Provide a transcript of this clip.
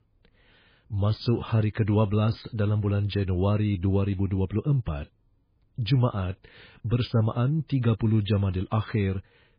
Masuk hari ke-12 dalam bulan Januari 2024, Jumaat, bersamaan 30 Jamadil Akhir